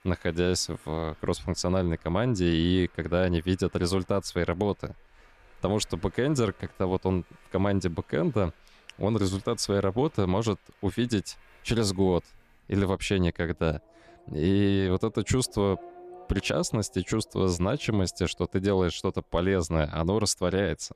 находясь в кроссфункциональной команде, и когда они видят результат своей работы. Потому что бэкендер, когда вот он в команде бэкенда, он результат своей работы может увидеть через год или вообще никогда. И вот это чувство причастности, чувство значимости, что ты делаешь что-то полезное, оно растворяется.